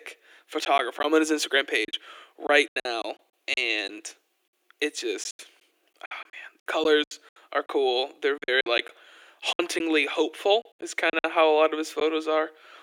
photographer. I'm on his Instagram page right now, and it's just oh man, the colors are cool. They're very like. Hauntingly hopeful is kind of how a lot of his photos are.